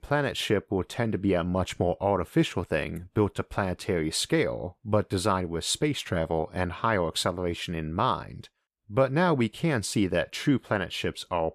planet ship will tend to be a much more artificial thing built to planetary scale, but designed with space travel and higher acceleration in mind. But now we can see that true planet ships are